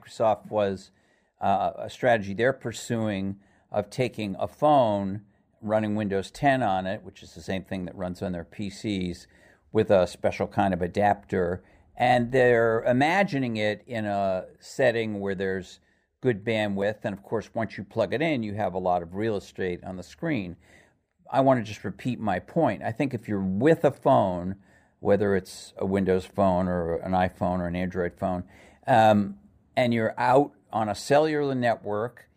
was uh, a strategy they're pursuing of taking a phone running Windows ten on it, which is the same thing that runs on their PCs, with a special kind of adapter, and they're imagining it in a setting where there's good bandwidth and of course once you plug it in you have a lot of real estate on the screen i want to just repeat my point i think if you're with a phone whether it's a windows phone or an iphone or an android phone um, and you're out on a cellular network